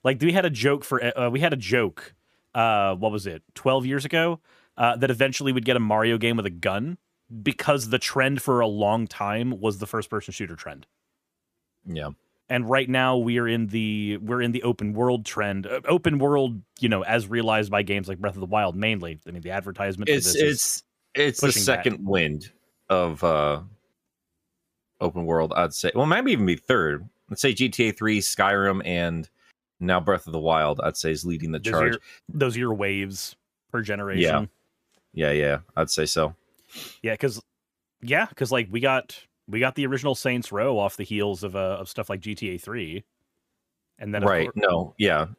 Like we had a joke for uh, we had a joke, uh, what was it? Twelve years ago. Uh, that eventually we would get a Mario game with a gun, because the trend for a long time was the first-person shooter trend. Yeah, and right now we are in the we're in the open-world trend. Uh, open-world, you know, as realized by games like Breath of the Wild. Mainly, I mean, the advertisement it's, this it's, is it's the second that. wind of uh, open world. I'd say, well, maybe even be third. Let's say GTA Three, Skyrim, and now Breath of the Wild. I'd say is leading the those charge. Are your, those are your waves per generation. Yeah. Yeah, yeah, I'd say so. Yeah, cuz yeah, cuz like we got we got the original Saints Row off the heels of uh, of stuff like GTA 3. And then Right, course, no. Yeah.